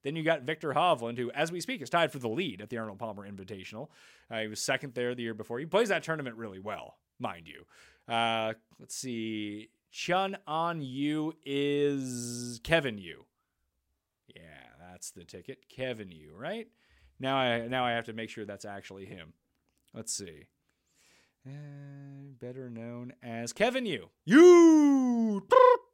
Then you got Victor Hovland, who, as we speak, is tied for the lead at the Arnold Palmer Invitational. Uh, he was second there the year before. He plays that tournament really well, mind you. Uh, let's see, Chun On Yu is Kevin Yu, yeah. That's The ticket Kevin U, right now. I now I have to make sure that's actually him. Let's see, uh, better known as Kevin U. You